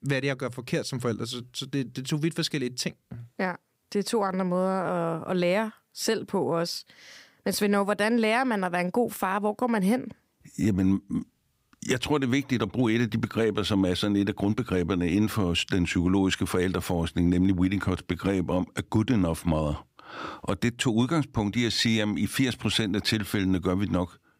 hvad er det, jeg gør forkert som forældre? Så, så det er to vidt forskellige ting. Ja, det er to andre måder at, at lære selv på også. Men Svendor, hvordan lærer man at være en god far? Hvor går man hen? Jamen, jeg tror, det er vigtigt at bruge et af de begreber, som er sådan et af grundbegreberne inden for den psykologiske forældreforskning, nemlig Whittinghuts begreb om, at good enough mother. Og det tog udgangspunkt i at sige, at i 80% af tilfældene gør vi nok